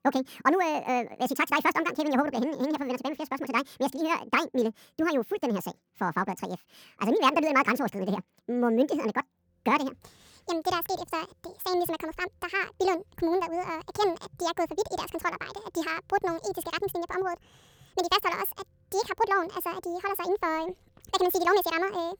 Okay, og nu øh, øh, vil jeg sige tak til dig i første omgang, Kevin. Jeg håber, du bliver hæn- hængende her, for vi vender tilbage med flere spørgsmål til dig. Men jeg skal lige høre dig, Mille. Du har jo fulgt den her sag for Fagbladet 3F. Altså i min verden, der lyder det meget grænseoverskridende, det her. Må myndighederne godt gøre det her? Jamen, det der er sket efter, at sagen ligesom er kommet frem, der har Billund kommunen været ude og erkende, at de er gået for vidt i deres kontrolarbejde, at de har brudt nogle etiske retningslinjer på området, men de fastholder også, at de ikke har brudt loven, altså at de holder sig inden for, hvad kan man sige, de lovmæssige rammer.